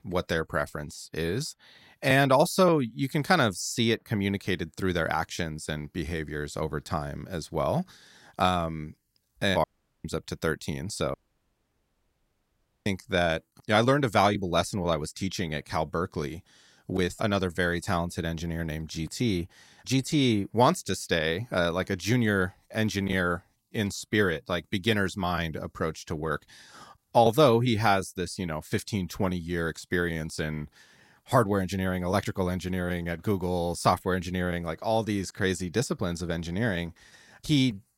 what their preference is. And also you can kind of see it communicated through their actions and behaviors over time as well. Um and our, team's up to thirteen, so think that you know, I learned a valuable lesson while I was teaching at Cal Berkeley with another very talented engineer named GT. GT wants to stay uh, like a junior engineer in spirit, like beginner's mind approach to work. Although he has this, you know, 15-20 year experience in hardware engineering, electrical engineering at Google, software engineering, like all these crazy disciplines of engineering, he